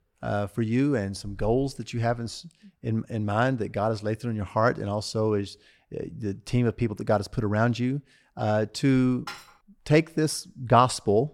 uh, for you and some goals that you have in, in, in mind that God has laid through in your heart and also is the team of people that God has put around you uh, to take this gospel,